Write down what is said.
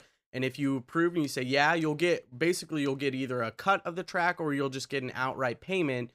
And if you approve and you say, yeah, you'll get basically you'll get either a cut of the track or you'll just get an outright payment,